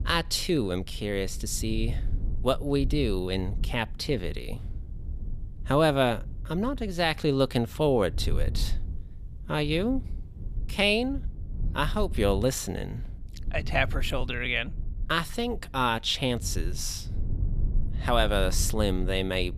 I too am curious to see what we do in captivity. However. I'm not exactly looking forward to it. Are you? Kane? I hope you're listening. I tap her shoulder again. I think our chances, however slim they may